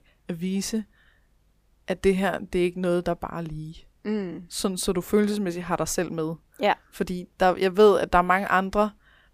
at vise, at det her, det er ikke noget, der bare er lige. Mm. Sådan, så, du følelsesmæssigt har dig selv med. Ja. Yeah. Fordi der, jeg ved, at der er mange andre,